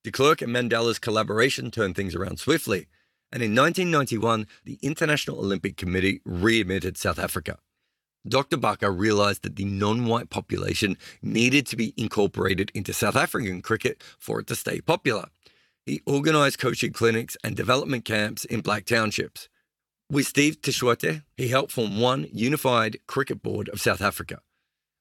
De Klerk and Mandela's collaboration turned things around swiftly, and in 1991, the International Olympic Committee readmitted South Africa. Dr. Baker realized that the non-white population needed to be incorporated into South African cricket for it to stay popular. He organized coaching clinics and development camps in black townships. With Steve Tshwete, he helped form one unified cricket board of South Africa.